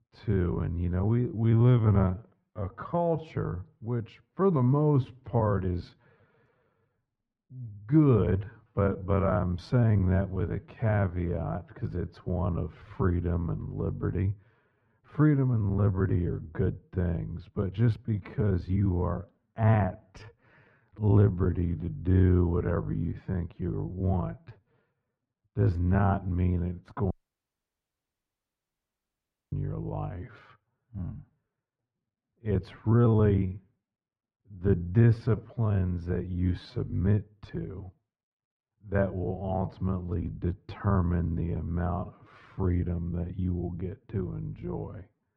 to, and you know we we live in a a culture which for the most part is good but but i'm saying that with a caveat because it's one of freedom and liberty freedom and liberty are good things but just because you are at liberty to do whatever you think you want does not mean it's going in your life hmm. it's really the disciplines that you submit to that will ultimately determine the amount of freedom that you will get to enjoy